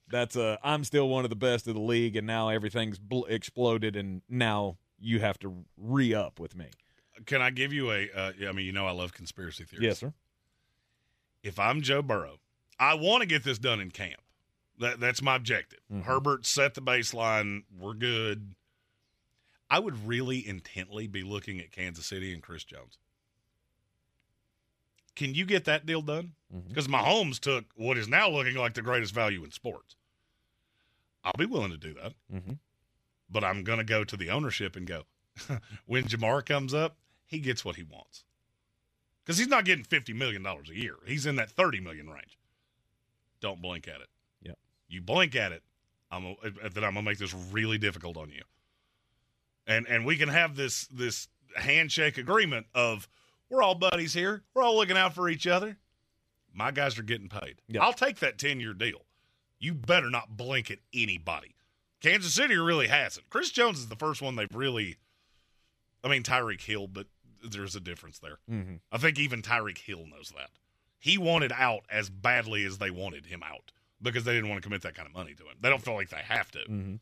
that's a. I'm still one of the best of the league, and now everything's bl- exploded, and now you have to re up with me. Can I give you a? Uh, I mean, you know, I love conspiracy theories. Yes, sir. If I'm Joe Burrow, I want to get this done in camp. That, that's my objective. Mm-hmm. Herbert set the baseline. We're good. I would really intently be looking at Kansas City and Chris Jones. Can you get that deal done? Because mm-hmm. Mahomes took what is now looking like the greatest value in sports. I'll be willing to do that, mm-hmm. but I'm gonna go to the ownership and go. when Jamar comes up, he gets what he wants, because he's not getting fifty million dollars a year. He's in that thirty million range. Don't blink at it. Yeah, you blink at it, that I'm gonna I'm I'm make this really difficult on you. And and we can have this this handshake agreement of we're all buddies here. We're all looking out for each other. My guys are getting paid. Yep. I'll take that ten year deal you better not blink at anybody kansas city really hasn't chris jones is the first one they've really i mean tyreek hill but there's a difference there mm-hmm. i think even tyreek hill knows that he wanted out as badly as they wanted him out because they didn't want to commit that kind of money to him they don't feel like they have to mm-hmm.